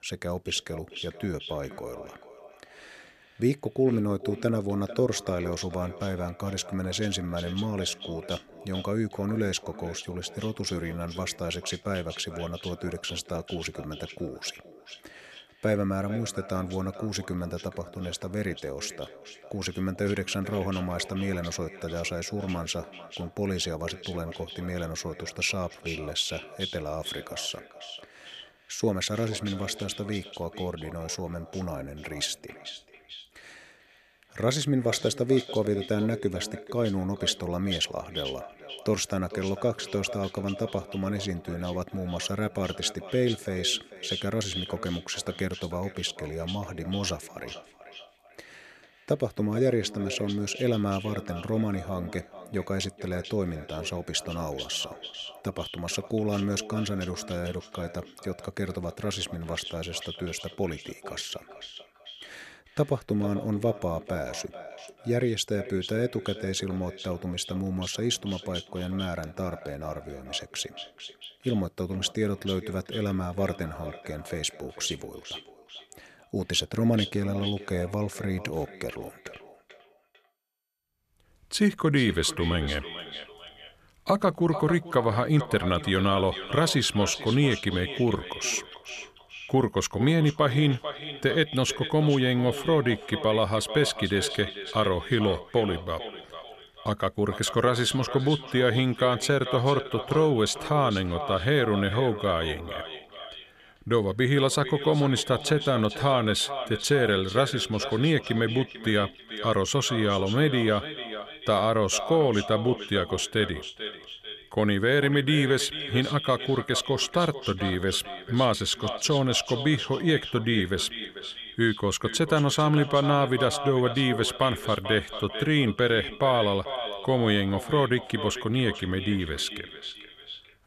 sekä opiskelu- ja työpaikoilla. Viikko kulminoituu tänä vuonna torstaille osuvaan päivään 21. maaliskuuta, jonka YK on yleiskokous julisti rotusyrjinnän vastaiseksi päiväksi vuonna 1966 päivämäärä muistetaan vuonna 60 tapahtuneesta veriteosta. 69 rauhanomaista mielenosoittajaa sai surmansa, kun poliisi avasi tulen kohti mielenosoitusta Saapvillessä Etelä-Afrikassa. Suomessa rasismin vastaista viikkoa koordinoi Suomen punainen risti. Rasismin vastaista viikkoa vietetään näkyvästi Kainuun opistolla Mieslahdella. Torstaina kello 12 alkavan tapahtuman esiintyinä ovat muun muassa rap Paleface sekä rasismikokemuksista kertova opiskelija Mahdi Mosafari. Tapahtumaa järjestämässä on myös Elämää varten romanihanke, joka esittelee toimintaansa opiston aulassa. Tapahtumassa kuullaan myös kansanedustajaehdokkaita, jotka kertovat rasismin vastaisesta työstä politiikassa. Tapahtumaan on vapaa pääsy. Järjestäjä pyytää etukäteisilmoittautumista muun muassa istumapaikkojen määrän tarpeen arvioimiseksi. Ilmoittautumistiedot löytyvät Elämää varten hankkeen Facebook-sivuilta. Uutiset romanikielellä lukee Walfried Åkerlund. Tsihko diivestumenge. Akakurko rikkavaha internationaalo rasismosko niekimei kurkos. Kurkosko mienipahin, te etnosko komujengo frodikki palahas peskideske aro hilo poliba. Akakurkesko rasismosko buttia hinkaan certo hortto trouest haanengo ta herune houkaajenge. Dova pihilasako kommunista tsetanot haanes te tserel rasismosko niekime buttia aro sosiaalomedia media ta aro skoolita buttia kostedi. Koni veerimi diives, hin akakurkesko startto diives, maasesko tsonesko biho iekto diives. Y koskot samlipa naavidas dova diives panfardehto triin pereh paalal komujengo frodikki posko niekime diiveske.